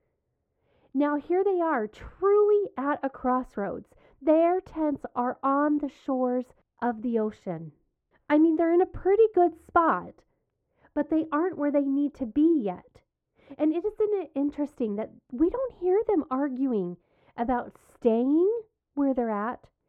Now here they are, truly at a crossroads. Their tents are on the shores of the ocean. I mean they're in a pretty good spot, but they aren't where they need to be yet. And it isn't it interesting that we don't hear them arguing about staying where they're at,